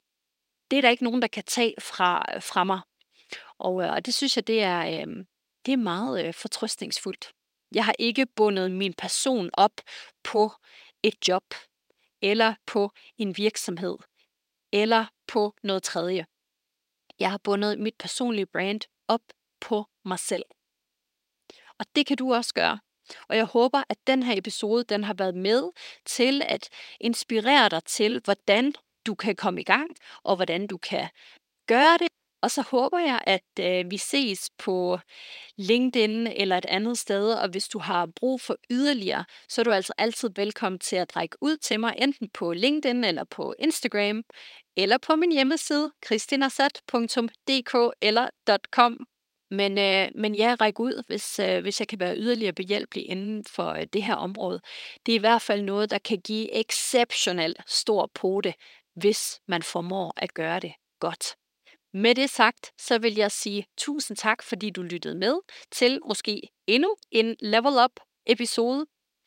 Det er der ikke nogen, der kan tage fra, fra mig. Og øh, det synes jeg, det er, øh, det er meget øh, fortrøstningsfuldt. Jeg har ikke bundet min person op på et job, eller på en virksomhed, eller på noget tredje. Jeg har bundet mit personlige brand op på mig selv. Og det kan du også gøre. Og jeg håber, at den her episode, den har været med til at inspirere dig til, hvordan du kan komme i gang, og hvordan du kan gøre det. Og så håber jeg, at øh, vi ses på LinkedIn eller et andet sted, og hvis du har brug for yderligere, så er du altså altid velkommen til at række ud til mig, enten på LinkedIn eller på Instagram, eller på min hjemmeside, kristinasat.dk eller .com. Men øh, men jeg ja, rækker ud, hvis, øh, hvis jeg kan være yderligere behjælpelig inden for øh, det her område. Det er i hvert fald noget, der kan give exceptionelt stor pote, hvis man formår at gøre det godt. Med det sagt, så vil jeg sige tusind tak, fordi du lyttede med til måske endnu en Level Up episode.